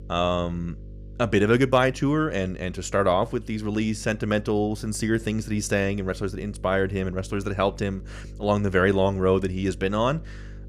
a bit of a goodbye tour, and and to start off with these really sentimental, sincere things that he's saying, and wrestlers that inspired him, and wrestlers that helped him along the very long road that he has been on.